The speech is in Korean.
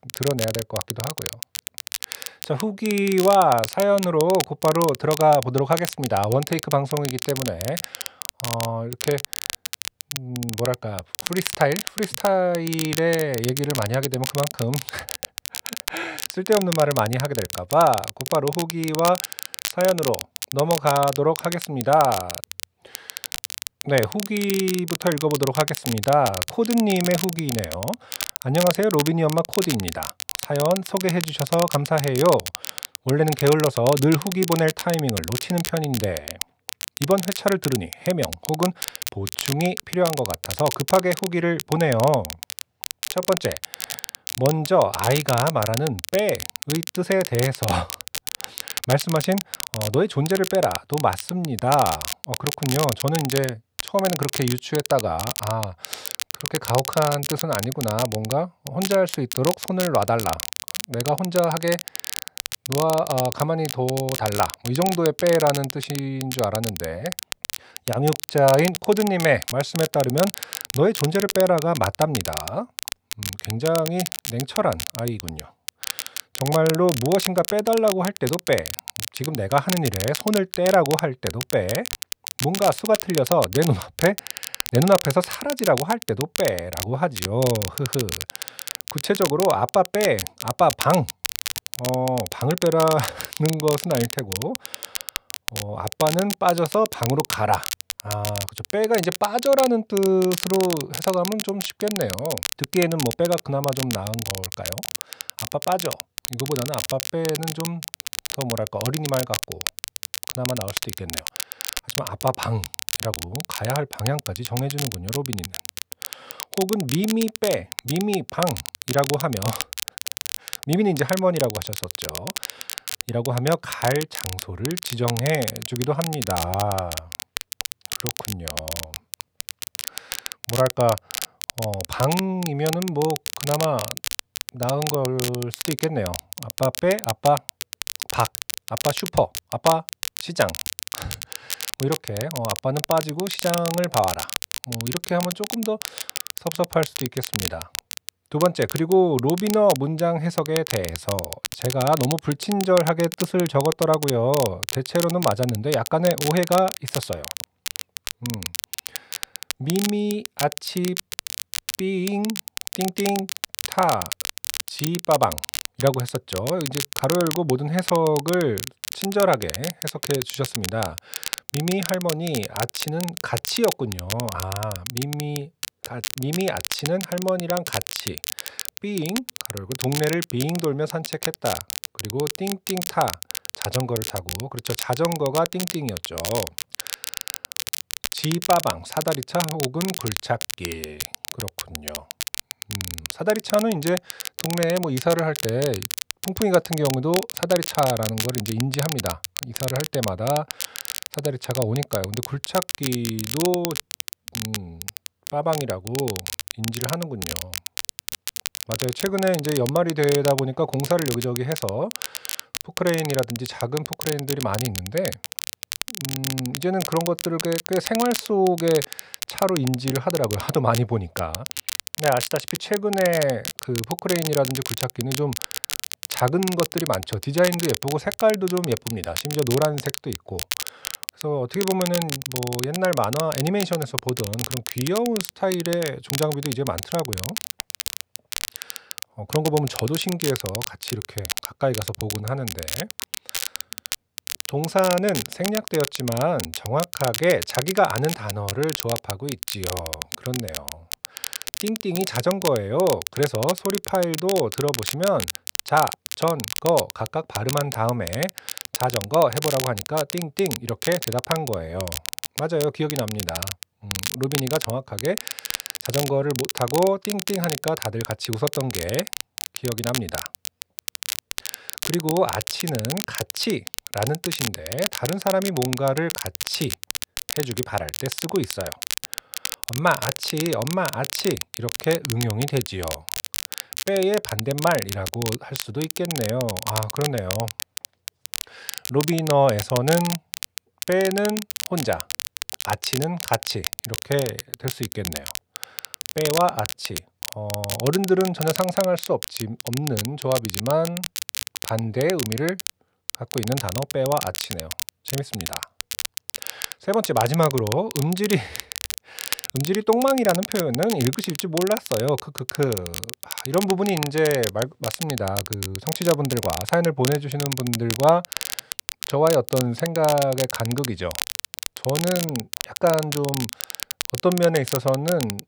드러내야 될것 같기도 하고요. 자, 후기와 사연으로 곧바로 들어가 보도록 하겠습니다. 원테이크 방송이기 때문에, 어, 이렇게 음, 뭐랄까, 프리스타일, 프리스타일의 얘기를 많이 하게 되면 그만큼 쓸데없는 말을 많이 하게 될까봐 곧바로 후기와 사연으로 넘어가도록 하겠습니다. 네, 후기부터 읽어보도록 하겠습니다. 코드님의 후기네요. 안녕하세요, 로빈이엄마 코드입니다. 사연 소개해 주셔서 감사해요. 원래는 게을러서 늘 후기 보낼 타이밍을 놓치는 편인데 이번 회차를 들으니 해명 혹은 보충이 필요한 것 같아서 급하게 후기를 보내요. 첫 번째 먼저 아이가 말하는 빼의 뜻에 대해서 말씀하신 어, 너의 존재를 빼라도 맞습니다. 어, 그렇군요. 저는 이제 처음에는 그렇게 유추했다가 아 그렇게 가혹한 뜻은 아니구나. 뭔가 혼자 할수 있도록 손을 놔달라. 내가 혼자 하게 놓아, 어, 가만히 둬달라. 뭐이 정도의 빼라는 뜻인 줄 알았는데 양육자인 코드님의 말씀에 따르면 너의 존재를 빼라가 맞답니다. 음, 굉장히 냉철한 아이군요. 정말로 무엇인가 빼달라고 할 때도 빼. 지금 내가 하는 일에 손을 떼라고 할 때도 빼. 뭔가 수가 틀려서 내 눈앞에 내눈 앞에서 사라지라고 할 때도 빼라고 하지요. 흐흐. 구체적으로 아빠 빼, 아빠 방, 어 방을 빼라는 것은 아닐 테고, 어 아빠는 빠져서 방으로 가라. 아 그렇죠. 빼가 이제 빠져라는 뜻으로 해석하면 좀 쉽겠네요. 듣기에는 뭐 빼가 그나마 좀 나은 걸까요? 아빠 빠져. 이거보다는 아빠 빼는 좀더 뭐랄까 어린이 말 같고 그나마 나을 수도 있겠네요. 하지만 아빠 방. 이라고 가야 할 방향까지 정해주는군요 로빈이는 혹은 미미빼 미미방 이라고 하며 미미는 이제 할머니라고 하셨었죠 이라고 하며 갈 장소를 지정해 주기도 합니다 그렇군요 뭐랄까 어, 방이면은 뭐 그나마 나은 걸 수도 있겠네요 아빠 빼 아빠 박 아빠 슈퍼 아빠 시장 이렇게 어, 아빠는 빠지고 시장을 봐라뭐 이렇게 하면 조금 더 섭섭할 수도 있겠습니다 두 번째 그리고 로비너 문장 해석에 대해서 제가 너무 불친절하게 뜻을 적었더라고요 대체로는 맞았는데 약간의 오해가 있었어요 음. 미미 아치 삥 띵띵 타지빠방이라고 했었죠 이제 가로열고 모든 해석을 친절하게 해석해 주셨습니다 미미, 할머니, 아치는 같이였군요. 아, 미미, 가, 미미 아치는 할머니랑 같이. 삥, 동네를 빙 돌며 산책했다. 그리고 띵띵타, 자전거를 타고. 그렇죠, 자전거가 띵띵이었죠. 지빠방, 사다리차 혹은 굴착기. 그렇군요. 음, 사다리차는 이제 동네에 뭐 이사를 할때 풍풍이 같은 경우도 사다리차라는 걸 이제 인지합니다. 이사를 할 때마다. 사다리차가 오니까요 근데 굴착기도 음 빠방이라고 인지를 하는군요 맞아요 최근에 이제 연말이 되다 보니까 공사를 여기저기 해서 포크레인이라든지 작은 포크레인들이 많이 있는데 음 이제는 그런 것들을 꽤, 꽤 생활 속에 차로 인지를 하더라고요 하도 많이 보니까 네 아시다시피 최근에 그 포크레인이라든지 굴착기는 좀 작은 것들이 많죠 디자인도 예쁘고 색깔도 좀 예쁩니다 심지어 노란색도 있고 그래서 어떻게 보면은 뭐 옛날 만화 애니메이션에서 보던 그런 귀여운 스타일의 종장비도 이제 많더라고요. 어, 그런 거 보면 저도 신기해서 같이 이렇게 가까이 가서 보곤 하는데 동사는 생략되었지만 정확하게 자기가 아는 단어를 조합하고 있지요. 그렇네요. 띵띵이 자전거예요. 그래서 소리파일도 들어보시면 자 전거 각각 발음한 다음에 자전거 해보라고 하니까 띵띵 이렇게 대답한 거예요. 맞아요, 기억이 납니다. 루빈이가 음, 정확하게 자전거를 못 타고 띵띵 하니까 다들 같이 웃었던 게 기억이 납니다. 그리고 아치는 같이라는 뜻인데 다른 사람이 뭔가를 같이 해주기 바랄 때 쓰고 있어요. 엄마 아치, 엄마 아치 이렇게 응용이 되지요. 빼의 반대말이라고 할 수도 있겠네요. 아, 그러네요. 로비너에서는 빼는 혼자, 아치는 같이 이렇게 될수 있겠네요. 빼와 아치. 어, 어른들은 전혀 상상할 수 없지, 없는 조합이지만 반대의 의미를 갖고 있는 단어 빼와 아치네요. 재밌습니다. 세 번째, 마지막으로 음질이 음질이 똥망이라는 표현은 읽으실 줄 몰랐어요 크크크 이런 부분이 이제 말, 맞습니다 그 성취자분들과 사연을 보내주시는 분들과 저와의 어떤 생각의 간극이죠 저는 약간 좀 어떤 면에 있어서는